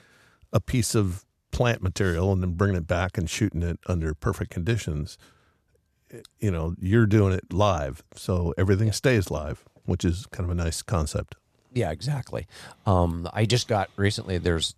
a piece of plant material and then bringing it back and shooting it under perfect conditions. You know, you're doing it live. So everything stays live, which is kind of a nice concept. Yeah, exactly. Um, I just got recently. There's,